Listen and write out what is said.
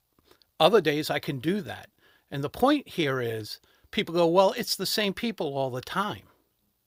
other days I can do that. And the point here is, people go, well, it's the same people all the time.